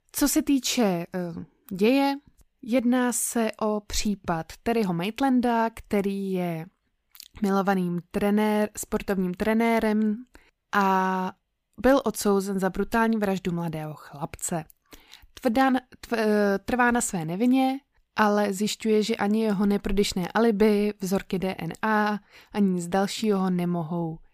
Co se týče uh, děje, jedná se o případ Terryho Maitlanda, který je milovaným trenér, sportovním trenérem, a byl odsouzen za brutální vraždu mladého chlapce, Tvrdan, tv, uh, trvá na své nevině ale zjišťuje, že ani jeho neprodyšné alibi, vzorky DNA, ani nic dalšího nemohou